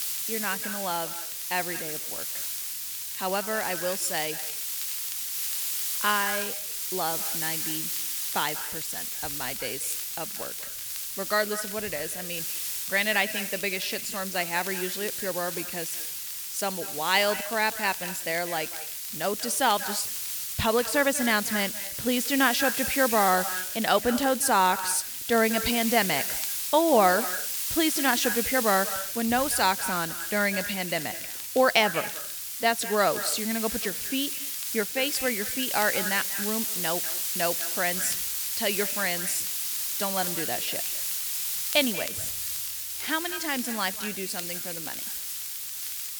you're not going to love every day of work however i will say I love 95% of my days of work, regardless of what it is. I mean, granted, I think the biggest shitstorms I have are usually at Pure Bar because some wild crap happens there. Like, note to self, just public service announcement. Please do not show up to Pure Bar in open toed socks during a pandemic, or please do not show up to Pure Bar with no socks on during a pandemic or ever. That's gross. You're going to go put your feet, your face where your feet are in that room. Nope, nope, friends. Tell your friends, don't let them do that shit. Anyways, how many times in life do you do something for the money?